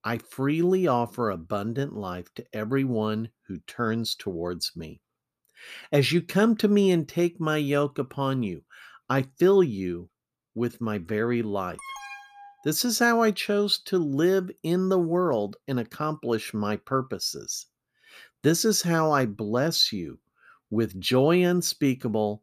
I freely offer abundant life to everyone who turns towards me. As you come to me and take my yoke upon you, I fill you with my very life. This is how I chose to live in the world and accomplish my purposes. This is how I bless you with joy unspeakable